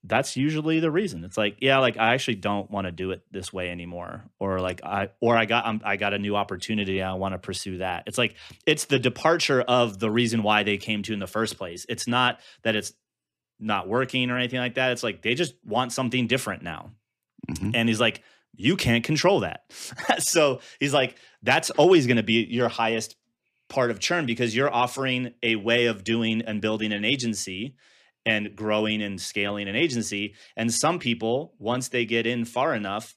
that's usually the reason it's like yeah like i actually don't want to do it this way anymore or like i or i got I'm, i got a new opportunity i want to pursue that it's like it's the departure of the reason why they came to in the first place it's not that it's not working or anything like that it's like they just want something different now mm-hmm. and he's like you can't control that so he's like that's always going to be your highest part of churn because you're offering a way of doing and building an agency and growing and scaling an agency. And some people, once they get in far enough,